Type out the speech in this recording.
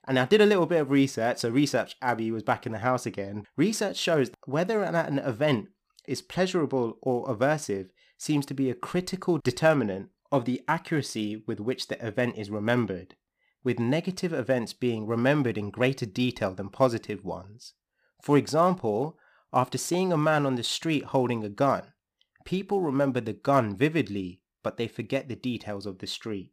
And I did a little bit of research. So research, Abby was back in the house again. Research shows that whether an event is pleasurable or aversive seems to be a critical determinant of the accuracy with which the event is remembered. With negative events being remembered in greater detail than positive ones. For example, after seeing a man on the street holding a gun, people remember the gun vividly, but they forget the details of the street